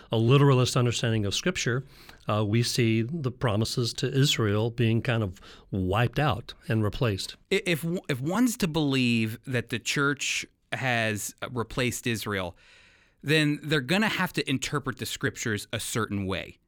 a literalist understanding of Scripture, uh, we see the promises to Israel being kind of wiped out and replaced. If if one's to believe that the church has replaced Israel. Then they're going to have to interpret the scriptures a certain way,